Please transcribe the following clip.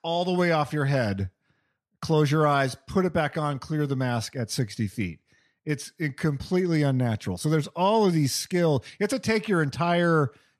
all the way off your head, close your eyes, put it back on, clear the mask at 60 feet. It's completely unnatural. So there's all of these skills. You have to take your entire